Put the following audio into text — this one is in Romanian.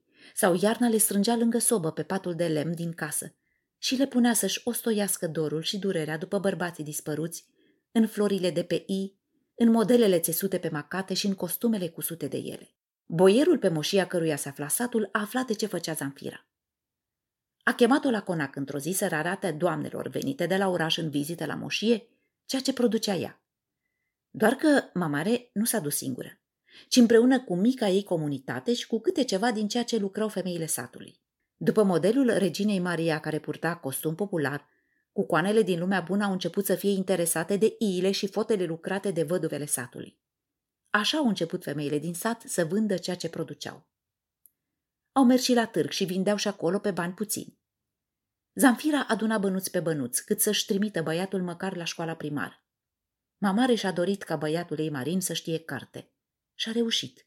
sau iarna le strângea lângă sobă pe patul de lemn din casă și le punea să-și ostoiască dorul și durerea după bărbații dispăruți, în florile de pe i, în modelele țesute pe macate și în costumele cu sute de ele. Boierul pe moșia căruia se afla satul afla de ce făcea Zanfira a chemat-o la conac într-o zi să arate doamnelor venite de la oraș în vizită la moșie ceea ce producea ea. Doar că mamare mama nu s-a dus singură, ci împreună cu mica ei comunitate și cu câte ceva din ceea ce lucrau femeile satului. După modelul reginei Maria care purta costum popular, cu coanele din lumea bună au început să fie interesate de iile și fotele lucrate de văduvele satului. Așa au început femeile din sat să vândă ceea ce produceau. Au mers și la târg și vindeau și acolo pe bani puțini. Zamfira aduna bănuți pe bănuți, cât să-și trimită băiatul măcar la școala primară. Mamare și-a dorit ca băiatul ei marin să știe carte. Și-a reușit.